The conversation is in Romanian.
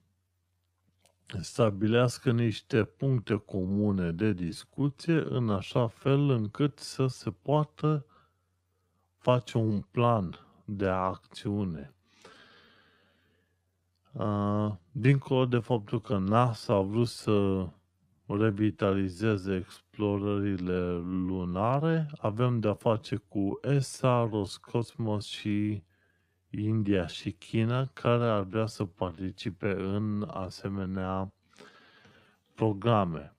stabilească niște puncte comune de discuție, în așa fel încât să se poată face un plan de acțiune. Uh, dincolo de faptul că NASA a vrut să revitalizeze explorările lunare, avem de-a face cu ESA, Roscosmos și India și China, care ar vrea să participe în asemenea programe.